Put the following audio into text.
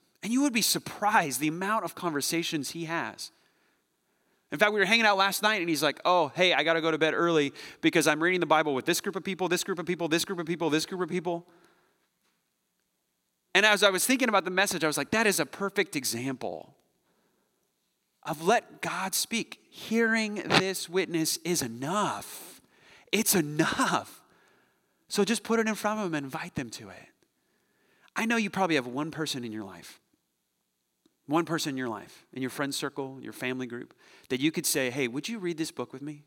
And you would be surprised the amount of conversations he has. In fact, we were hanging out last night and he's like, oh, hey, I got to go to bed early because I'm reading the Bible with this group of people, this group of people, this group of people, this group of people. And as I was thinking about the message, I was like, that is a perfect example. I've let God speak. Hearing this witness is enough. It's enough. So just put it in front of them and invite them to it. I know you probably have one person in your life, one person in your life, in your friend circle, your family group, that you could say, hey, would you read this book with me?